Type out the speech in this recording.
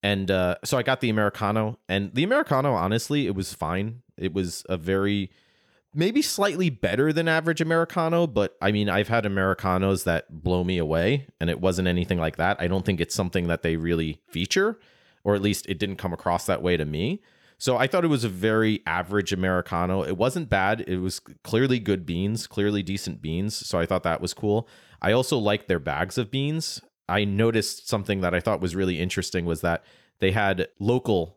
and uh, so i got the americano and the americano honestly it was fine it was a very Maybe slightly better than average Americano, but I mean, I've had Americanos that blow me away, and it wasn't anything like that. I don't think it's something that they really feature, or at least it didn't come across that way to me. So I thought it was a very average Americano. It wasn't bad. It was clearly good beans, clearly decent beans. So I thought that was cool. I also liked their bags of beans. I noticed something that I thought was really interesting was that. They had local